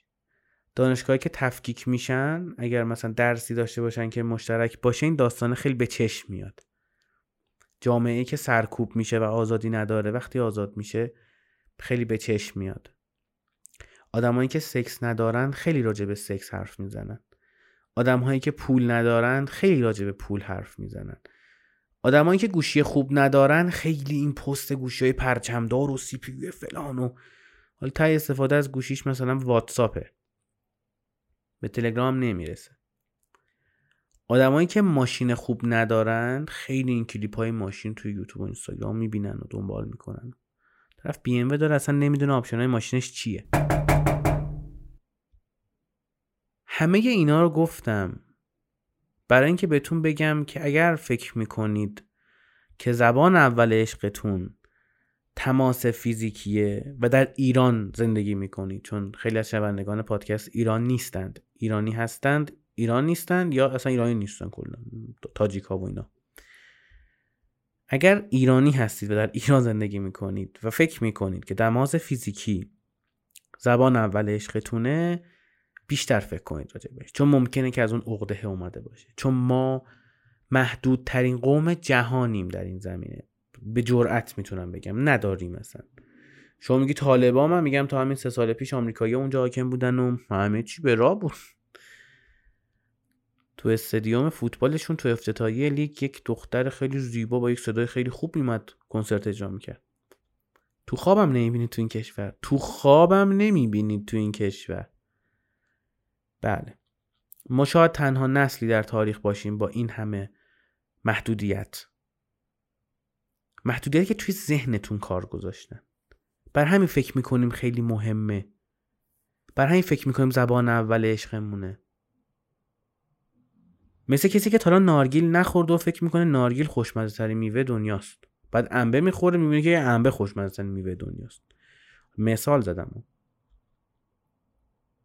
دانشگاهی که تفکیک میشن اگر مثلا درسی داشته باشن که مشترک باشه این داستانه خیلی به چشم میاد جامعه ای که سرکوب میشه و آزادی نداره وقتی آزاد میشه خیلی به چشم میاد آدمایی که سکس ندارن خیلی راجع به سکس حرف میزنن آدم هایی که پول ندارن خیلی راجع به پول حرف میزنن. آدمایی که گوشی خوب ندارن خیلی این پست گوشی های پرچمدار و سی پی و فلان و حالا تای استفاده از گوشیش مثلا واتساپه. به تلگرام نمیرسه. آدمایی که ماشین خوب ندارن خیلی این کلیپ های ماشین توی یوتیوب و اینستاگرام میبینن و دنبال میکنن. طرف بی ام داره اصلا نمیدونه آپشن های ماشینش چیه. همه اینا رو گفتم برای اینکه بهتون بگم که اگر فکر میکنید که زبان اول عشقتون تماس فیزیکیه و در ایران زندگی میکنید چون خیلی از شنوندگان پادکست ایران نیستند ایرانی هستند ایران نیستند یا اصلا ایرانی نیستن کلا تاجیک ها و اینا اگر ایرانی هستید و در ایران زندگی میکنید و فکر میکنید که تماس فیزیکی زبان اول عشقتونه بیشتر فکر کنید راجع بهش چون ممکنه که از اون عقده اومده باشه چون ما محدودترین قوم جهانیم در این زمینه به جرأت میتونم بگم نداریم اصلا شما میگی طالبان من میگم تا همین سه سال پیش آمریکایی اونجا حاکم بودن و همه چی به راه بود تو استادیوم فوتبالشون تو افتتاحیه لیگ یک دختر خیلی زیبا با یک صدای خیلی خوب میمد کنسرت اجرا میکرد تو خوابم نمیبینید تو این کشور تو خوابم نمیبینی تو این کشور بله ما شاید تنها نسلی در تاریخ باشیم با این همه محدودیت محدودیتی که توی ذهنتون کار گذاشتن بر همین فکر میکنیم خیلی مهمه بر همین فکر میکنیم زبان اول عشقمونه مثل کسی که تالا نارگیل نخورد و فکر میکنه نارگیل خوشمزه میوه دنیاست بعد انبه میخوره میبینه که یه انبه خوشمزه میوه دنیاست مثال زدم هم.